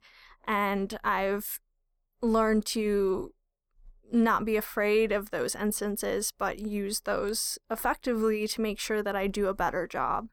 And I've learned to. Not be afraid of those instances, but use those effectively to make sure that I do a better job.